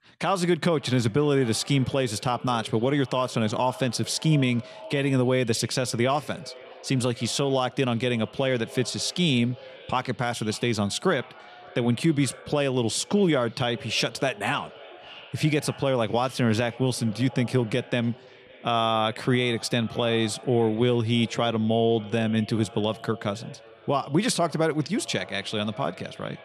Kyle's a good coach and his ability to scheme plays is top notch. But what are your thoughts on his offensive scheming getting in the way of the success of the offense? Seems like he's so locked in on getting a player that fits his scheme, pocket passer that stays on script, that when QBs play a little schoolyard type, he shuts that down. If he gets a player like Watson or Zach Wilson, do you think he'll get them uh, create extend plays or will he try to mold them into his beloved Kirk Cousins? Well, we just talked about it with Yuschek actually on the podcast, right?